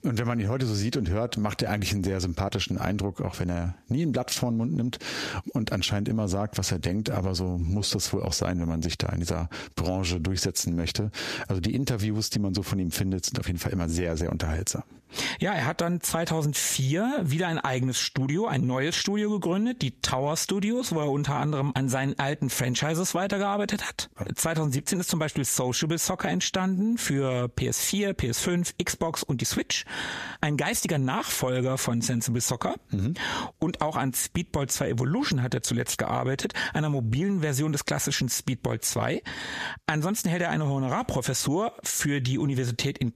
Und wenn man ihn heute so sieht und hört, macht er eigentlich einen sehr sympathischen Eindruck, auch wenn er nie ein Blatt vor den Mund nimmt und anscheinend immer sagt, was er denkt. Aber so muss das wohl auch sein, wenn man sich da in dieser Branche durchsetzen möchte. Also die Interviews, die man so von ihm findet, sind auf jeden Fall immer sehr, sehr unterhaltsam. Ja, er hat dann 2004 wieder ein eigenes Studio, ein neues Studio gegründet, die Tower Studios, wo er unter anderem an seinen alten Franchises weitergearbeitet hat. 2017 ist zum Beispiel Sociable Soccer entstanden für PS4, PS5, Xbox und die Switch. Ein geistiger Nachfolger von Sensible Soccer. Mhm. Und auch an Speedball 2 Evolution hat er zuletzt gearbeitet, einer mobilen Version des klassischen Speedball 2. Ansonsten hält er eine Honorarprofessur für die Universität in